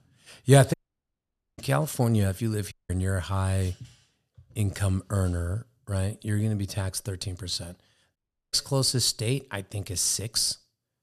yeah think california if you live here and you're a high income earner right you're going to be taxed 13% next closest state i think is six